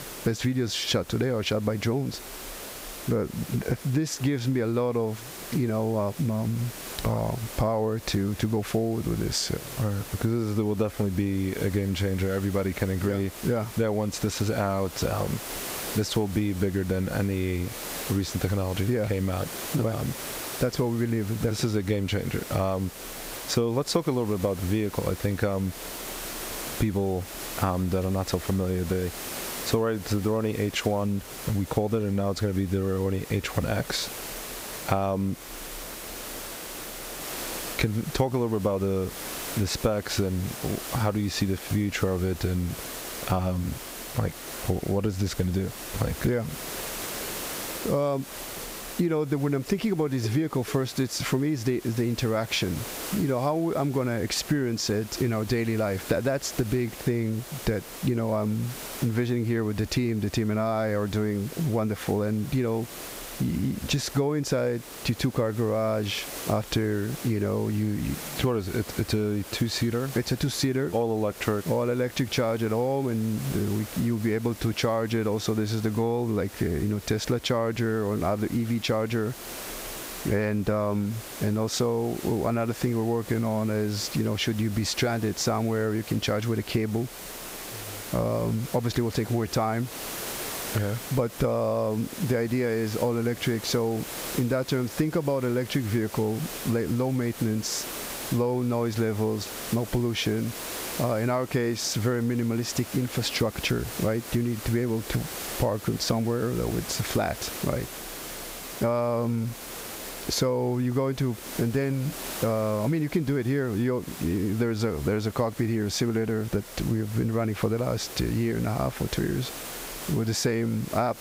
best videos shot today are shot by drones. but this gives me a lot of you know um, um, uh, power to to go forward with this so. right. because this is, will definitely be a game changer everybody can agree yeah. Yeah. that once this is out um, this will be bigger than any recent technology that yeah. came out well, um, that's what we believe that's this is a game changer um, so let's talk a little bit about the vehicle i think um, people um, that are not so familiar they so right so the roni h1 and we called it and now it's going to be the Roni h1x um can talk a little bit about the the specs and how do you see the future of it and um, like what is this going to do like, yeah uh, um, you know the, when i'm thinking about this vehicle first it's for me is the, the interaction you know how i'm going to experience it in our daily life that that's the big thing that you know i'm envisioning here with the team the team and i are doing wonderful and you know you just go inside to two car garage after you know you, you... So what is it? It, it's a two seater it's a two seater all electric all electric charge at home and we, you'll be able to charge it also this is the goal like uh, you know tesla charger or another ev charger yeah. and um yeah. and also another thing we're working on is you know should you be stranded somewhere you can charge with a cable um, obviously, it will take more time, okay. but um, the idea is all electric. So, in that term, think about electric vehicle: low maintenance, low noise levels, no pollution. Uh, in our case, very minimalistic infrastructure. Right? You need to be able to park somewhere that it's flat. Right? Um, so you go into and then. Uh, i mean you can do it here you, you, there's, a, there's a cockpit here a simulator that we've been running for the last year and a half or two years with the same app